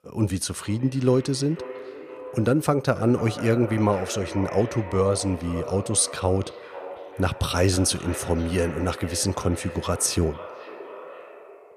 Und wie zufrieden die Leute sind. Und dann fangt er an, euch irgendwie mal auf solchen Autobörsen wie Autoscout nach Preisen zu informieren und nach gewissen Konfigurationen.